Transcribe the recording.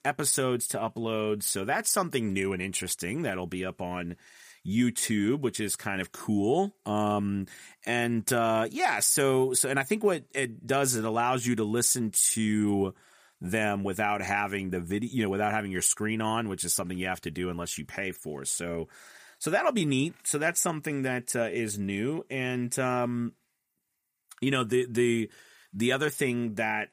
episodes to upload so that's something new and interesting that'll be up on YouTube which is kind of cool um and uh yeah so so and i think what it does it allows you to listen to them without having the video, you know, without having your screen on, which is something you have to do unless you pay for. It. So, so that'll be neat. So that's something that uh, is new. And, um you know, the, the, the other thing that